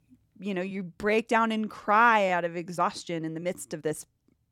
you know you break down and cry out of exhaustion in the midst of this